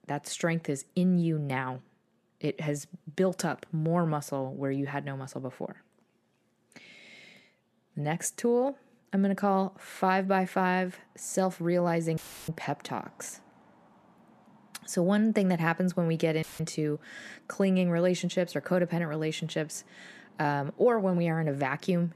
That strength is in you now. It has built up more muscle where you had no muscle before. Next tool I'm going to call five by five self realizing pep talks. So, one thing that happens when we get into clinging relationships or codependent relationships. Um, or when we are in a vacuum